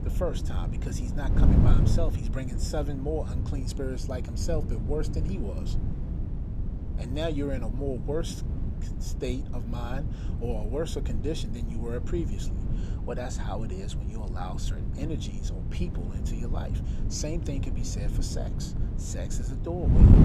the first time because he's not coming by himself he's bringing seven more unclean spirits like himself but worse than he was and now you're in a more worse State of mind or a worse a condition than you were previously. Well, that's how it is when you allow certain energies or people into your life. Same thing can be said for sex sex is a doorway,